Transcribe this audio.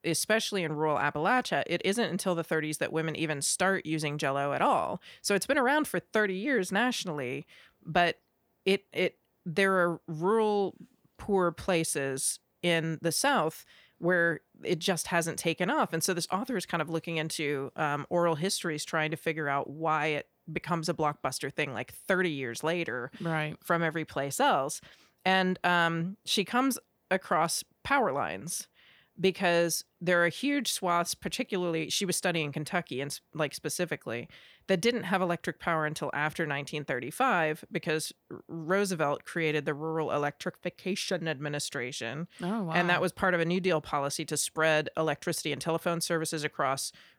especially in rural Appalachia, it isn't until the 30s that women even start using Jell-O at all. So it's been around for 30 years nationally, but it it there are rural, poor places in the South where it just hasn't taken off. And so this author is kind of looking into um, oral histories, trying to figure out why it. Becomes a blockbuster thing like 30 years later right. from every place else. And um, she comes across power lines because there are huge swaths, particularly, she was studying Kentucky and like specifically, that didn't have electric power until after 1935 because Roosevelt created the Rural Electrification Administration. Oh, wow. And that was part of a New Deal policy to spread electricity and telephone services across